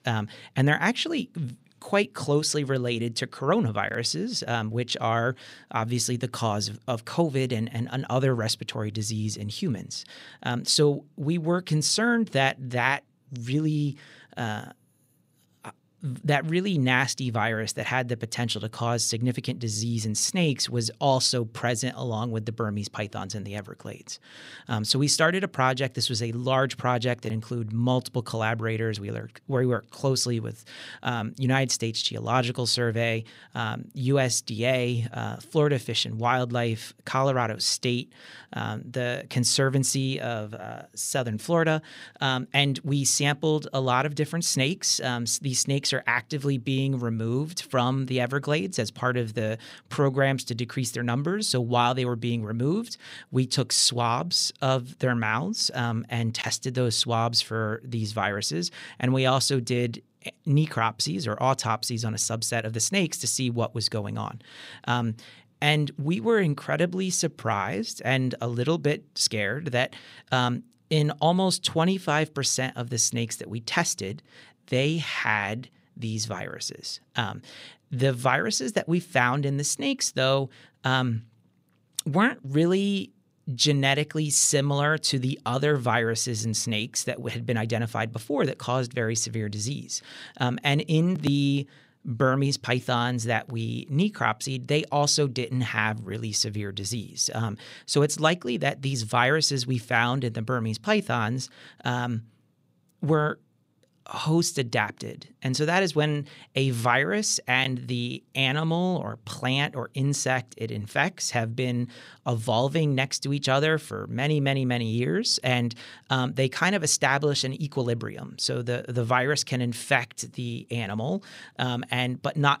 Um, and they're actually. Quite closely related to coronaviruses, um, which are obviously the cause of, of COVID and, and, and other respiratory disease in humans. Um, so we were concerned that that really. Uh, that really nasty virus that had the potential to cause significant disease in snakes was also present along with the Burmese pythons in the Everglades. Um, so we started a project. This was a large project that included multiple collaborators. We, we work closely with um, United States Geological Survey, um, USDA, uh, Florida Fish and Wildlife, Colorado State, um, the Conservancy of uh, Southern Florida, um, and we sampled a lot of different snakes. Um, these snakes. Are actively being removed from the Everglades as part of the programs to decrease their numbers. So while they were being removed, we took swabs of their mouths um, and tested those swabs for these viruses. And we also did necropsies or autopsies on a subset of the snakes to see what was going on. Um, and we were incredibly surprised and a little bit scared that um, in almost 25% of the snakes that we tested, they had these viruses um, the viruses that we found in the snakes though um, weren't really genetically similar to the other viruses in snakes that had been identified before that caused very severe disease um, and in the burmese pythons that we necropsied they also didn't have really severe disease um, so it's likely that these viruses we found in the burmese pythons um, were host adapted and so that is when a virus and the animal or plant or insect it infects have been evolving next to each other for many many many years and um, they kind of establish an equilibrium so the the virus can infect the animal um, and but